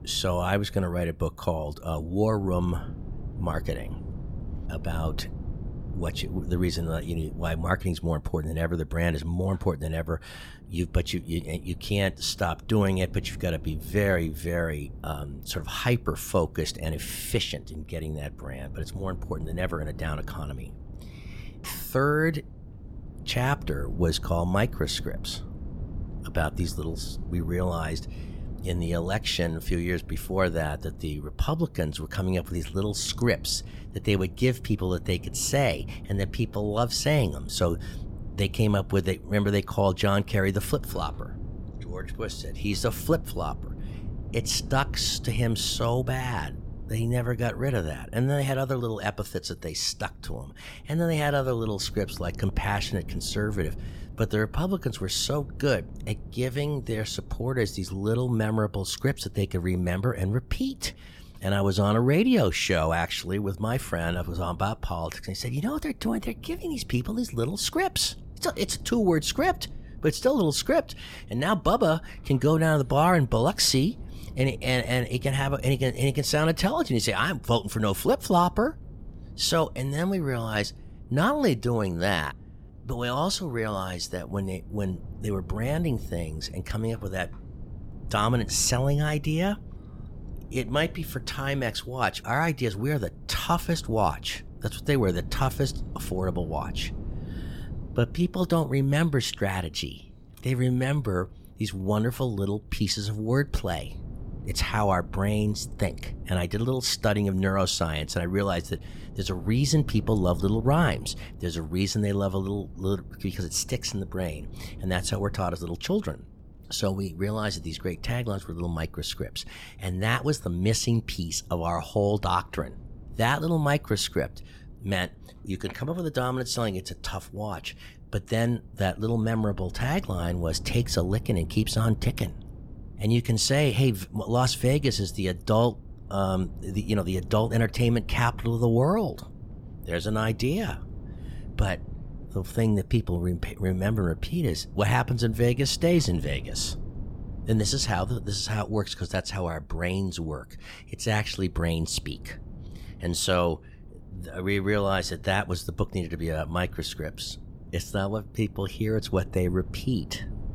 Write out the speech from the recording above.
so I was going to write a book called uh, "War Room Marketing" about what you, the reason that you need why marketing is more important than ever. The brand is more important than ever. You but you you you can't stop doing it, but you've got to be very very um, sort of hyper focused and efficient in getting that brand. But it's more important than ever in a down economy. Third chapter was called microscripts about these little we realized in the election a few years before that that the republicans were coming up with these little scripts that they would give people that they could say and that people love saying them so they came up with it remember they called john kerry the flip-flopper george bush said he's a flip-flopper it stuck to him so bad they never got rid of that. And then they had other little epithets that they stuck to them. And then they had other little scripts like compassionate, conservative. But the Republicans were so good at giving their supporters these little memorable scripts that they could remember and repeat. And I was on a radio show, actually, with my friend. I was on about politics. And he said, you know what they're doing? They're giving these people these little scripts. It's a, it's a two-word script, but it's still a little script. And now Bubba can go down to the bar and biloxi. And, and, and it can have a, and it can, and it can sound intelligent. You say, I'm voting for no flip-flopper. So And then we realize not only doing that, but we also realize that when they, when they were branding things and coming up with that dominant selling idea, it might be for Timex watch. Our idea is we are the toughest watch. That's what they were, the toughest affordable watch. But people don't remember strategy. They remember these wonderful little pieces of wordplay. It's how our brains think. And I did a little studying of neuroscience and I realized that there's a reason people love little rhymes. There's a reason they love a little, little because it sticks in the brain. And that's how we're taught as little children. So we realized that these great taglines were little microscripts. And that was the missing piece of our whole doctrine. That little microscript meant you can come up with a dominant selling. It's a tough watch. But then that little memorable tagline was takes a licking and keeps on ticking. And you can say, Hey, Las Vegas is the adult, um, the, you know, the adult entertainment capital of the world. There's an idea, but the thing that people re- remember and repeat is what happens in Vegas stays in Vegas. And this is how the, this is how it works because that's how our brains work. It's actually brain speak. And so th- we realized that that was the book needed to be about microscripts. It's not what people hear. It's what they repeat